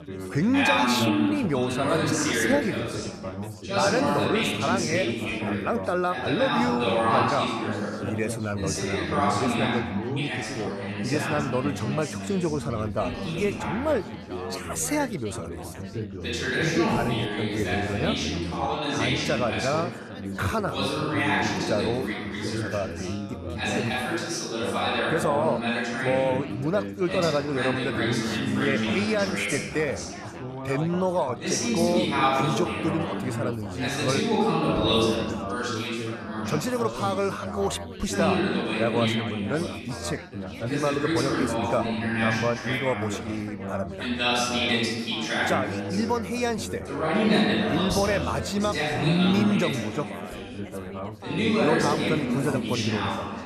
굉장히 심리 묘사가 자세하게 돼 있어요 나는 너를 사랑해 딸랑딸랑 알러뷰가 아니라 이래서 난널 사랑하고 이래서 난널못잊겠고 이래서 난 너를 정말 격정적으로 사랑한다 이게 정말 자세하게 묘사가 돼 있어요 이게 가능했던 게왜 그러냐 한자가 아니라 카나 글자로 묘사가 돼 있기 때문입니다. 그래서, 뭐, 문학을 떠나가지고 여러분들 당시에 헤이안 시대 때, 덴노가 어쨌고, 귀족들은 어떻게 살았는지, 그걸, 어... 전체적으로 파악을 하고 싶으시다라고 하시는 분들은 이 책, 우리말로도 번역되어 있으니까 한번 읽어보시기 바랍니다. 자, 이, 일본 헤이안 시대. 일본의 마지막 문민정부죠. 요 다음부터는 군사 정권이 들어오니까,